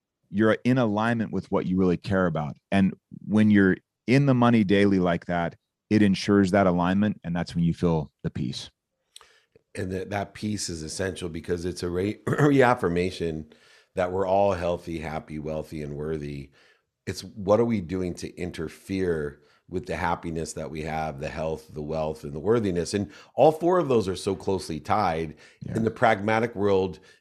you're in alignment with what you really care about and when you're in the money daily like that it ensures that alignment and that's when you feel the peace and that, that piece is essential because it's a re- reaffirmation that we're all healthy, happy, wealthy, and worthy. It's what are we doing to interfere with the happiness that we have, the health, the wealth, and the worthiness? And all four of those are so closely tied. Yeah. In the pragmatic world,